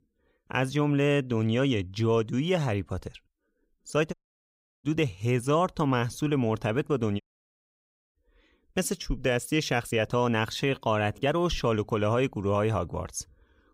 از جمله دنیای جادویی هری پاتر سایت حدود هزار تا محصول مرتبط با دنیای مثل چوب دستی شخصیت ها، نقشه قارتگر و شالوکله های گروه های هاگوارتز.